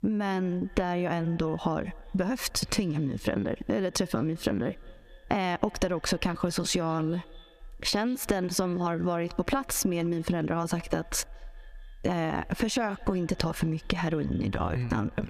men där jag ändå har behövt tvinga min förälder eller träffa min förälder. Äh, och där också kanske socialtjänsten som har varit på plats med min förälder har sagt att äh, försök att inte ta för mycket heroin idag. Mm.